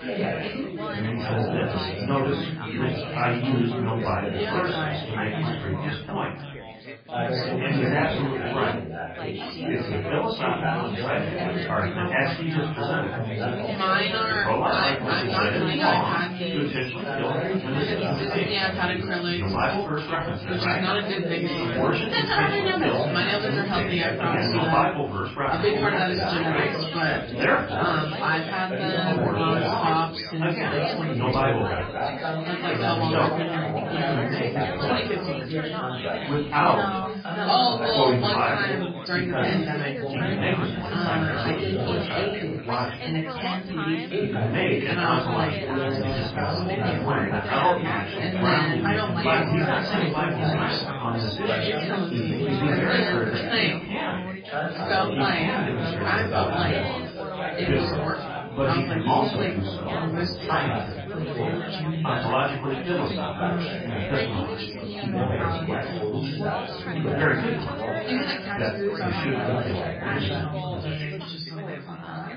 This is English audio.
And then he says this Notice that he, I used no Bible verses to make my previous point. And he's absolutely right. It's a philosophical and scientific argument as he just presented it. The pro life argument is that it's wrong to intentionally kill an innocent human being. No Bible verse referenced there, right? Abortion intentionally kills an innocent human being. Again, no Bible verse referenced in that statement, right? Therefore, abortion is wrong. Again, no Bible references. So he can make his point without quoting the Bible because he can make his point scientifically and philosophically, logically he can make an ontological and epistemological claim without actually grounding it in the bible. He's not saying the bible is silent on this issue. He's being very clear that he can he can demonstrate that abortion is wrong biblically, but he can also do so scientifically, ontologically, philosophically, and epistemologically he can make his claim. A very good claim that you shouldn't be killing innocent human beings.